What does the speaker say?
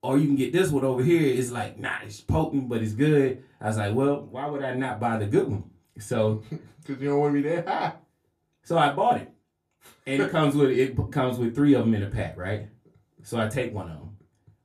or you can get this one over here. It's like not nah, as potent, but it's good. I was like, well, why would I not buy the good one? So because you don't want to be that high. So I bought it. and it comes with it comes with three of them in a pack, right? So I take one of them.